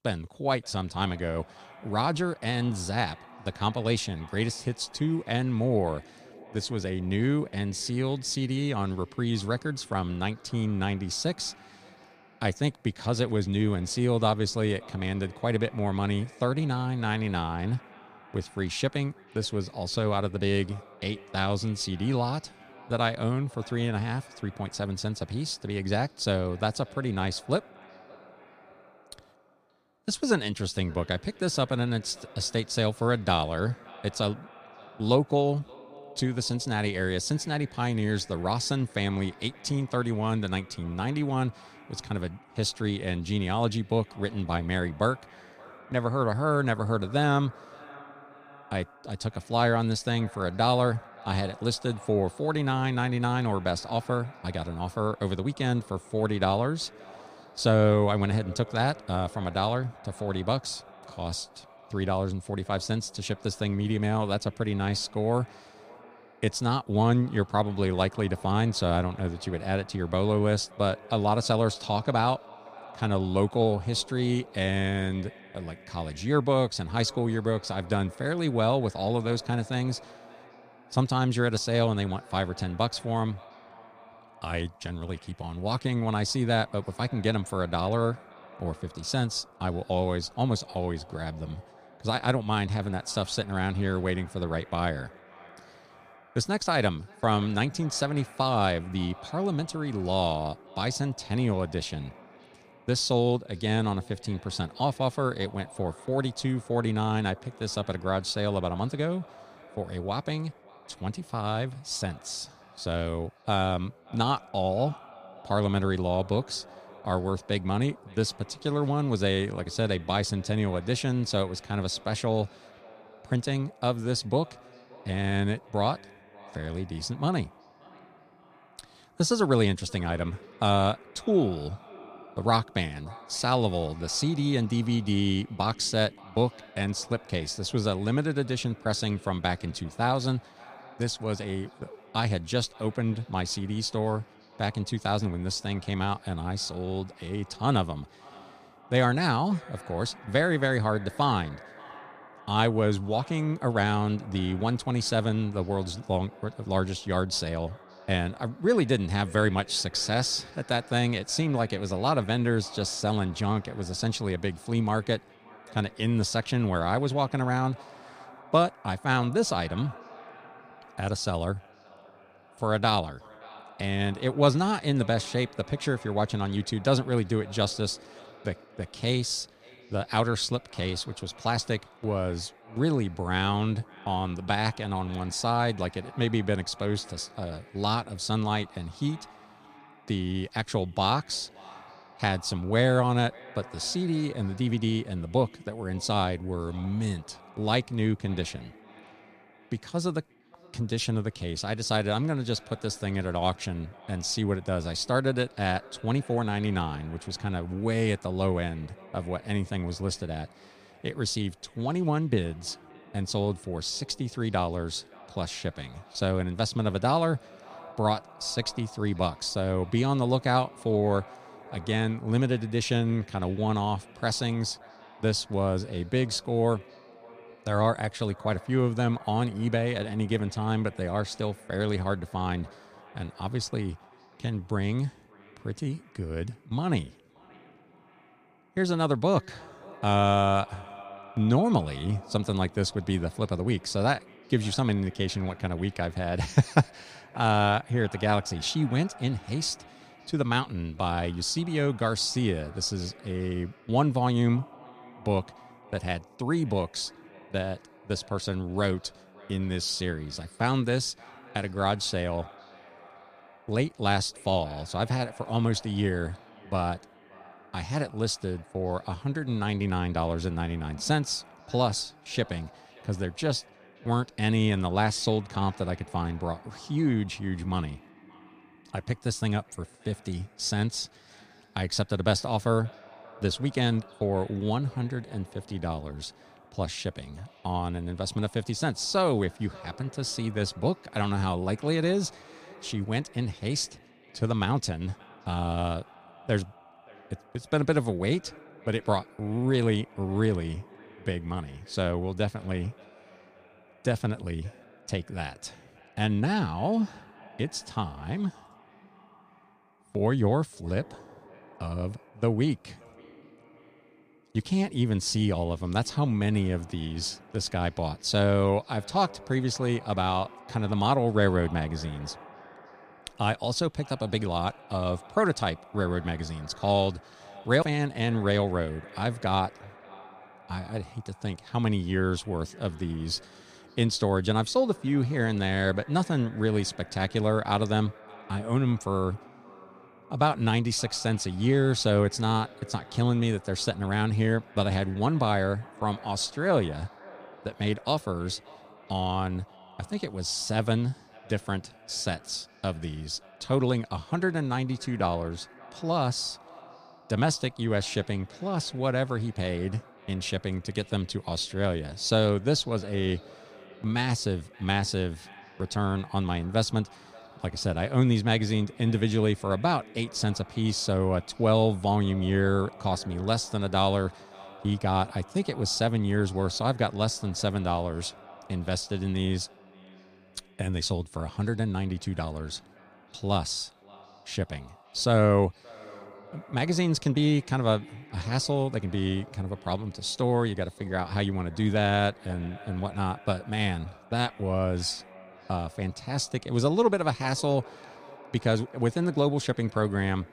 been quite some time ago roger and zap the compilation greatest hits two and more this was a new and sealed cd on reprise records from 1996 i think because it was new and sealed obviously it commanded quite a bit more money $39.99 with free shipping this was also out of the big 8000 cd lot that i own for three and a half three point seven cents 7 a piece to be exact so that's a pretty nice flip this was an interesting book i picked this up in an estate sale for a dollar it's a local to the Cincinnati area, Cincinnati Pioneers, the Rosson family, 1831 to 1991. It was kind of a history and genealogy book written by Mary Burke. Never heard of her. Never heard of them. I, I took a flyer on this thing for a dollar. I had it listed for 49 99 or best offer. I got an offer over the weekend for 40 dollars. So I went ahead and took that uh, from a dollar to 40 bucks. Cost three dollars and 45 cents to ship this thing. Media mail. That's a pretty nice score. It's not one you're probably likely to find. So I don't know that you would add it to your bolo list, but a lot of sellers talk about kind of local history and uh, like college yearbooks and high school yearbooks. I've done fairly well with all of those kind of things. Sometimes you're at a sale and they want five or 10 bucks for them. I generally keep on walking when I see that. But if I can get them for a dollar or 50 cents, I will always, almost always grab them because I don't mind having that stuff sitting around here waiting for the right buyer. This next item from 1975, the Parliamentary Law Bicentennial Edition. This sold again on a 15% off offer. It went for $42.49. I picked this up at a garage sale about a month ago for a whopping 25 cents. So, um, not all Parliamentary Law books are worth big money. This particular one was a, like I said, a Bicentennial Edition. So, it was kind of a special printing of this book and it brought. Fairly decent money. This is a really interesting item. Uh, Tool, the rock band, Salival, the CD and DVD box set, book, and slipcase. This was a limited edition pressing from back in 2000. This was a, I had just opened my CD store back in 2000 when this thing came out and I sold a ton of them. They are now, of course, very, very hard to find. I was walking around the 127, the world's long, largest yard sale, and I really didn't have very much success at that thing. It seemed like it was a lot of vendors just selling junk. It was essentially a big flea market, kind of in the section where I was walking around. But I found this item at a seller for a dollar, and it was not in the best shape. The picture, if you're watching on YouTube, doesn't really do it justice. The, the case. The outer slip case, which was plastic, was really browned on the back and on one side, like it had maybe been exposed to a lot of sunlight and heat. The actual box had some wear on it, but the CD and the DVD and the book that were inside were mint, like new condition. Because of the Condition of the case. I decided I'm going to just put this thing at an auction and see what it does. I started it at $24.99, which was kind of way at the low end of what anything was listed at. It received 21 bids and sold for $63 plus shipping. So an investment of a dollar brought 63 bucks. So be on the lookout for again limited edition kind of one-off pressings. This was a big score. There are actually quite a few of them on eBay at any given time but they are still fairly hard to find and obviously can bring pretty good money. Here's another book. Uh normally something like this would be the flip of the week. So that gives you some indication what kind of week I've had. uh here at the Galaxy she went in haste to the mountain by Eusebio Garcia. This is a one volume book that had three books that this person wrote in this series. I found this at a garage sale late last fall. So I've had it for almost a year, but I had it listed for $199.99 plus shipping because there just weren't any in the last sold comp that I could find brought huge huge money. I picked this thing up for 50 cents. I accepted a best offer this weekend for $150 plus shipping on an investment of 50 cents so if you happen to see this book i don't know how likely it is she went in haste to the mountain uh there's it, it's been a bit of a wait but it brought really really big money so we'll definitely definitely take that and now it's time for your flip of the week you can't even see all of them that's how many of these this guy bought so i've talked previously about kind of the model railroad magazines i also picked up a big lot of prototype railroad magazines called railfan and railroad i've got i I'd hate to think how many years worth of these in storage and i've sold a few here and there but nothing really spectacular out of them i own them for about 96 cents a year, so it's not it's not killing me that they're sitting around here, but I had one buyer from Australia that made offers on I think it was 7 different sets of these totaling $192 plus domestic US shipping plus whatever he paid in shipping to get them to Australia. So this was a massive massive return on my investment. Like I said, I own these magazines individually for about eight cents a piece. So a 12 volume year cost me less than a dollar. He got, I think it was seven years worth. So I've got less than seven dollars invested in these. And they sold for $192 plus shipping. So magazines can be kind of a, a hassle. They can be kind of a problem to store. You got to figure out how you want to do that and and whatnot. But man, that was. Uh, fantastic. It was a little bit of a hassle because within the global shipping program,